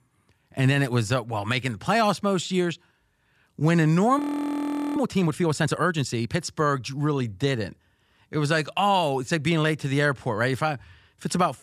and then it was uh, well making the playoffs most years when a normal team would feel a sense of urgency Pittsburgh really didn't it was like oh it's like being late to the airport right if I, if it's about